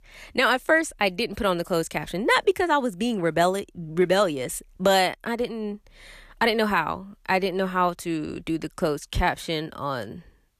now at first i didn't put on the closed caption not because i was being rebelli- rebellious but i didn't i didn't know how i didn't know how to do the closed caption on